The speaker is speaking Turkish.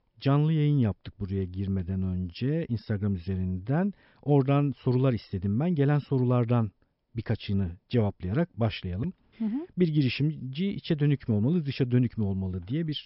canlı yayın yaptık buraya girmeden önce Instagram üzerinden oradan sorular istedim ben gelen sorulardan birkaçını cevaplayarak başlayalım. Hı hı. Bir girişimci içe dönük mü olmalı dışa dönük mü olmalı diye bir